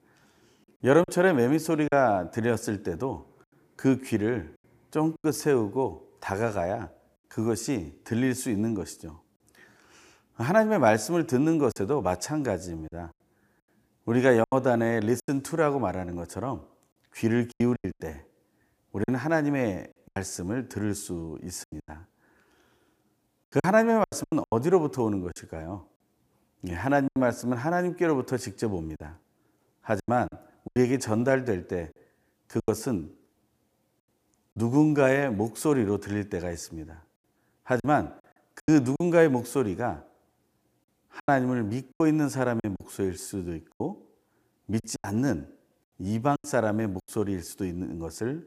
여름철에 매미 소리가 들렸을 때도 그 귀를 쫑긋 세우고 다가가야 그것이 들릴 수 있는 것이죠. 하나님의 말씀을 듣는 것에도 마찬가지입니다. 우리가 영어 단어에 listen to라고 말하는 것처럼 귀를 기울일 때 우리는 하나님의 말씀을 들을 수 있습니다. 그 하나님의 말씀은 어디로부터 오는 것일까요? 하나님의 말씀은 하나님께로부터 직접 옵니다. 하지만 우리에게 전달될 때 그것은 누군가의 목소리로 들릴 때가 있습니다. 하지만 그 누군가의 목소리가 하나님을 믿고 있는 사람의 목소리일 수도 있고 믿지 않는 이방 사람의 목소리일 수도 있는 것을